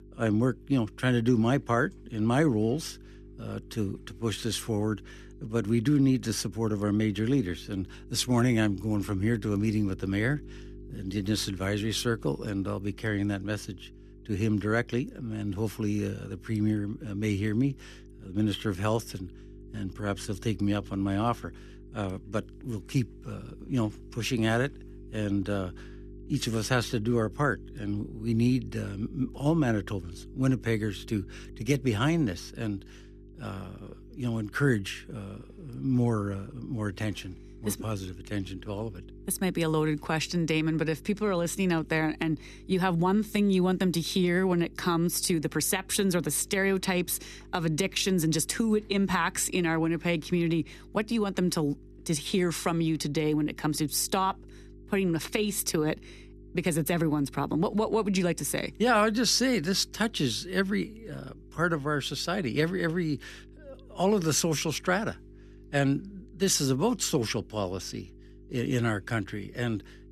I'm work, you know, trying to do my part in my roles uh, to to push this forward. But we do need the support of our major leaders. And this morning, I'm going from here to a meeting with the mayor the Indigenous Advisory Circle, and I'll be carrying that message to him directly. And hopefully, uh, the premier may hear me, uh, the minister of health, and and perhaps he will take me up on my offer. Uh, but we'll keep uh, you know, pushing at it and uh, each of us has to do our part and we need um, all Manitobans, Winnipegers, to, to get behind this and uh, you know, encourage uh, more, uh, more attention. More this, positive attention to all of it. This might be a loaded question, Damon, but if people are listening out there and you have one thing you want them to hear when it comes to the perceptions or the stereotypes of addictions and just who it impacts in our Winnipeg community, what do you want them to, to hear from you today when it comes to stop putting a face to it because it's everyone's problem? What, what, what would you like to say? Yeah, i would just say this touches every uh, part of our society, every, every uh, all of the social strata and this is about social policy in our country and